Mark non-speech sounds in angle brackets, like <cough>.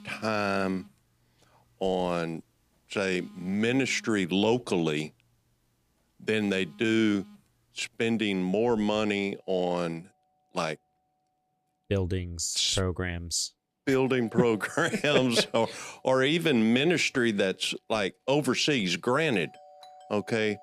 time on say ministry locally than they do spending more money on like Buildings, programs, building programs, <laughs> or, or even ministry that's like overseas. Granted, okay,